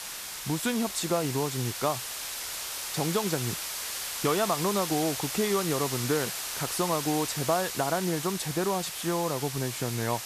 무슨 협치가 이루어집니까? 정정자님. 여야 막론하고 국회의원 여러분들, 각성하고 제발 나란 일좀 제대로 하십시오. 라고 보내주셨네요.